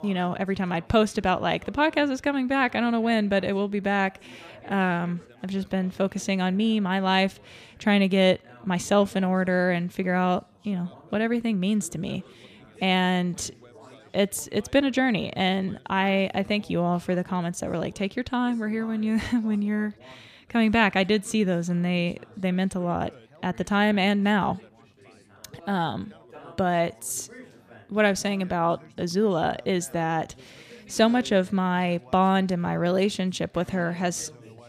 you know every time i post about like the podcast is coming back i don't know when but it will be back um, i've just been focusing on me my life trying to get myself in order and figure out you know what everything means to me, and it's it's been a journey. And I I thank you all for the comments that were like, take your time. We're here when you when you're coming back. I did see those, and they they meant a lot at the time and now. Um, but what I was saying about Azula is that so much of my bond and my relationship with her has,